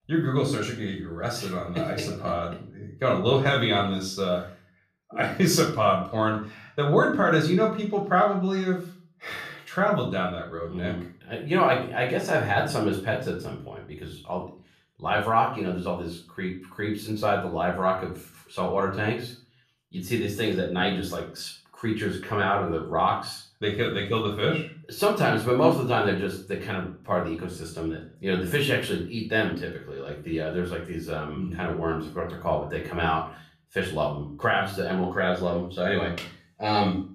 your Google search can get you arrested on the isopod going a little heavy on this uh, isopod porn. The word part is, you know, people probably have traveled down that road, mm-hmm. Nick. You know, I, I guess I've had mm-hmm. some as pets at some point because all live rock. You know, there's all these creep creeps inside the live rock of saltwater tanks. You'd see these things at night, just like creatures come out of the rocks. They kill. They kill the fish sometimes, but most of the time they're just the kind of part of the ecosystem that you know. The fish actually eat them. Typically, like the uh, there's like these um, mm. kind of worms. i what they're called, but they come out. Fish love them. Crabs, the emerald crabs love them. So anyway, um,